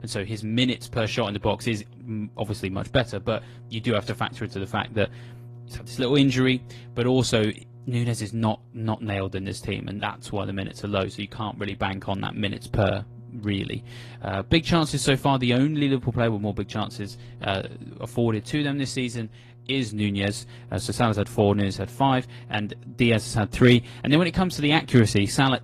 and so his minutes per shot in the box is obviously much better. But you do have to factor into the fact that he's had this little injury, but also. Nunez is not not nailed in this team, and that's why the minutes are low. So you can't really bank on that minutes per really uh, big chances so far. The only Liverpool player with more big chances uh, afforded to them this season is Nunez. Uh, so Salah's had four, Nunez had five, and Diaz has had three. And then when it comes to the accuracy, Salah